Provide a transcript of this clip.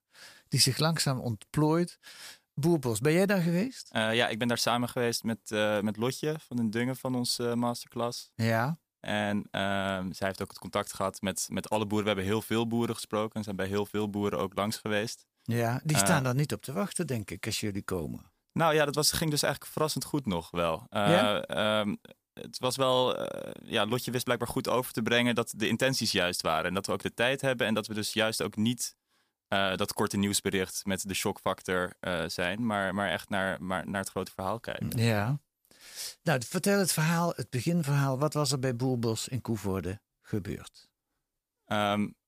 die zich langzaam ontplooit. Boer Bos, ben jij daar geweest? Uh, ja, ik ben daar samen geweest met, uh, met Lotje, van de Dungen van onze uh, masterclass. Ja, en uh, zij heeft ook het contact gehad met, met alle boeren. We hebben heel veel boeren gesproken. We zijn bij heel veel boeren ook langs geweest. Ja, die staan uh, dan niet op te wachten, denk ik, als jullie komen. Nou ja, dat was, ging dus eigenlijk verrassend goed nog wel. Uh, ja? um, het was wel, uh, ja, Lotje wist blijkbaar goed over te brengen dat de intenties juist waren. En dat we ook de tijd hebben. En dat we dus juist ook niet uh, dat korte nieuwsbericht met de shockfactor uh, zijn. Maar, maar echt naar, maar naar het grote verhaal kijken. Ja. Nou, vertel het verhaal, het beginverhaal. Wat was er bij Boer Bos in Koevoorde gebeurd? Um,